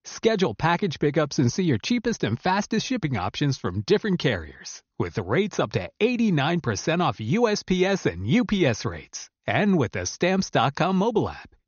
Schedule package pickups and see your cheapest and fastest shipping options from different carriers. With rates up to 89% off USPS and UPS rates. And with the Stamps.com mobile app,